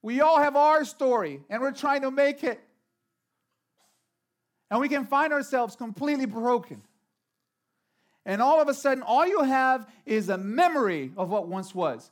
We all have our story and we're trying to make it. And we can find ourselves completely broken. And all of a sudden, all you have is a memory of what once was.